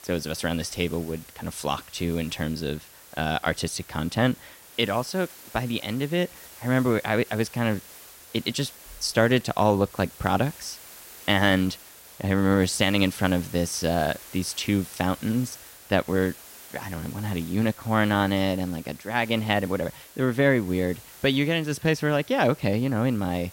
those of us around this table would kind of flock to in terms of uh, artistic content it also by the end of it i remember i, I was kind of it, it just started to all look like products and I remember standing in front of this uh these two fountains that were I don't know one had a unicorn on it and like a dragon head or whatever they were very weird but you get into this place where you're like yeah okay you know in my